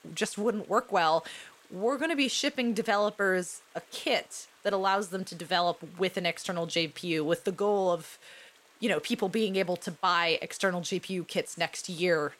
just wouldn't work well we're going to be shipping developers a kit that allows them to develop with an external gpu with the goal of you know people being able to buy external gpu kits next year